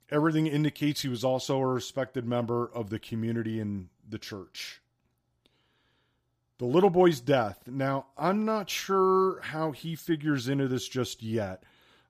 Everything indicates he was also a respected member of the community and the church. The little boy's death. Now, I'm not sure how he figures into this just yet.